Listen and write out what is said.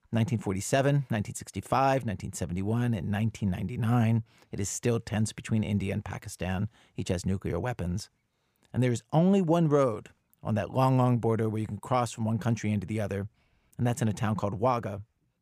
1965 1971 and 1999 it is still tense between India and Pakistan each has nuclear weapons and there is only one road on that long long border where you can cross from one country into the other and that's in a town called Wagah